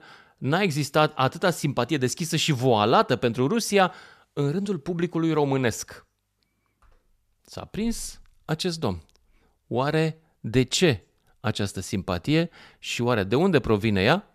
n-a existat atâta simpatie deschisă și voalată pentru Rusia în rândul publicului românesc. S-a prins acest domn. Oare de ce această simpatie și oare de unde provine ea?